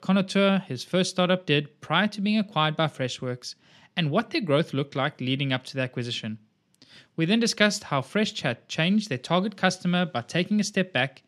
Connoteur, his first startup, did prior to being acquired by Freshworks and what their growth looked like leading up to the acquisition. We then discussed how FreshChat changed their target customer by taking a step back